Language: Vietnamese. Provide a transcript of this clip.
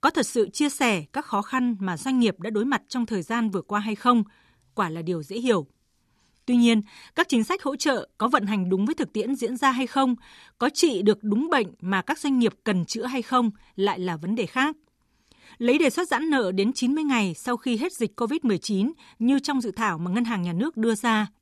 có thật sự chia sẻ các khó khăn mà doanh nghiệp đã đối mặt trong thời gian vừa qua hay không, quả là điều dễ hiểu. Tuy nhiên, các chính sách hỗ trợ có vận hành đúng với thực tiễn diễn ra hay không, có trị được đúng bệnh mà các doanh nghiệp cần chữa hay không lại là vấn đề khác. Lấy đề xuất giãn nợ đến 90 ngày sau khi hết dịch Covid-19 như trong dự thảo mà ngân hàng nhà nước đưa ra